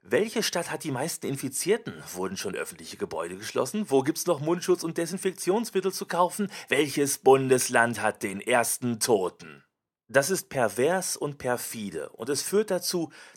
Welche Stadt hat die meisten Infizierten? Wurden schon öffentliche Gebäude geschlossen? Wo gibt's noch Mundschutz und Desinfektionsmittel zu kaufen? Welches Bundesland hat den ersten Toten? Das ist pervers und perfide. Und es führt dazu,